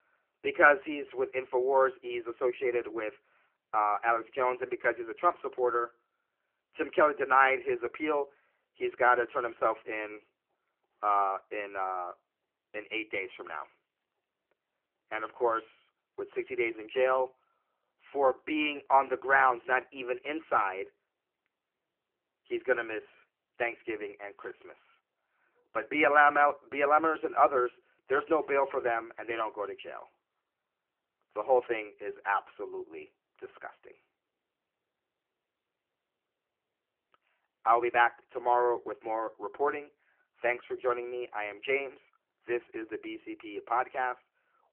because he's with InfoWars, he's associated with uh, Alex Jones, and because he's a Trump supporter, Tim Kelly denied his appeal. He's got to turn himself in uh, in, uh, in eight days from now. And of course, with 60 days in jail for being on the grounds, not even inside, he's going to miss Thanksgiving and Christmas. But BLM, BLMers and others, there's no bail for them and they don't go to jail. The whole thing is absolutely disgusting. I'll be back tomorrow with more reporting. Thanks for joining me. I am James. This is the BCP podcast.